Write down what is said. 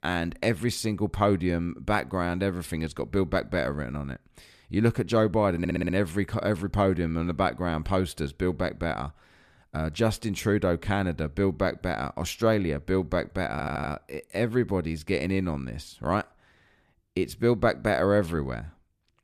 and every single podium background, everything has got "Build Back Better" written on it. You look at Joe Biden; every every podium and the background posters "Build Back Better." Uh, Justin Trudeau, Canada "Build Back Better." Australia "Build Back Better." Everybody's getting in on this, right? It's "Build Back Better" everywhere,